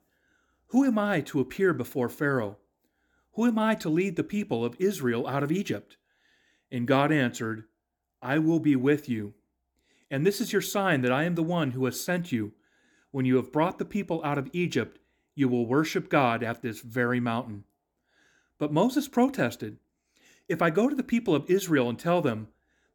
Who am I to appear before Pharaoh? Who am I to lead the people of Israel out of Egypt? And God answered, I will be with you. And this is your sign that I am the one who has sent you. When you have brought the people out of Egypt, you will worship God at this very mountain. But Moses protested. If I go to the people of Israel and tell them,